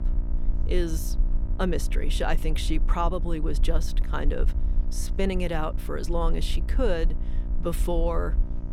is a mystery. I think she probably was just kind of spinning it out for as long as she could before